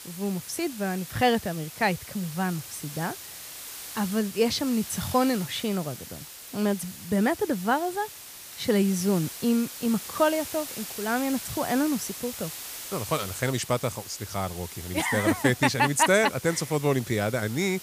והוא מפסיד, והנבחרת האמריקאית כמובן מפסידה, אבל יש שם ניצחון אנושי נורא גדול. זאת אומרת, באמת הדבר הזה של האיזון. אם, אם הכל יהיה טוב, אם כולם ינצחו, אין לנו סיפור טוב. לא, נכון, לכן המשפט האחרון, סליחה על רוקי, אני מצטער על הפטיש, אני מצטער, אתן צופות באולימפיאדה, אני,